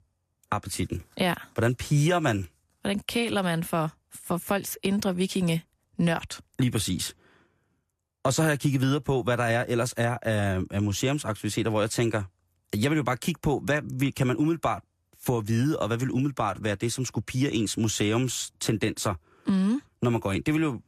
Appetitten. Ja. Hvordan piger man? Hvordan kæler man for, for folks indre vikinge nørt? Lige præcis. Og så har jeg kigget videre på, hvad der er, ellers er af, museumsaktiviteter, hvor jeg tænker, jeg vil jo bare kigge på, hvad kan man umiddelbart for at vide, og hvad vil umiddelbart være det, som skulle pige ens museums tendenser, mm. når man går ind. Det vil jo